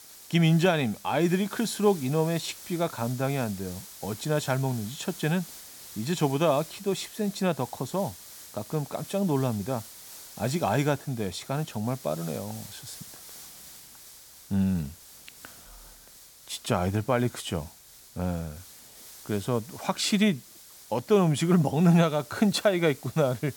김인자님 아이들이 클수록 이놈의 식비가 감당이 안 돼요 어찌나 잘 먹는지 첫째는 이제 저보다 키도 10cm나 더 커서 가끔 깜짝 놀랍니다 아직 아이 같은데 시간이 정말 빠르네요 습니다 음~ 진짜 아이들 빨리 크죠 에~ 그래서 확실히 어떤 음식을 먹느냐가 큰 차이가 있구나를